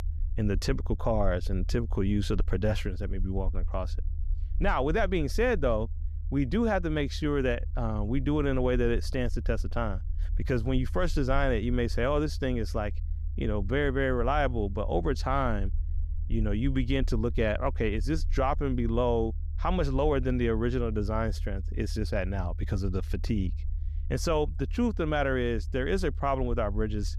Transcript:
and the typical cars and the typical use of the pedestrians that may be walking across it. Now, with that being said, though, we do have to make sure that uh, we do it in a way that it stands the test of time. Because when you first design it, you may say, oh, this thing is like, you know, very, very reliable. But over time, you know, you begin to look at okay, is this dropping below how much lower than the original design strength is this at now because of the fatigue? And so, the truth of the matter is, there is a problem with our bridges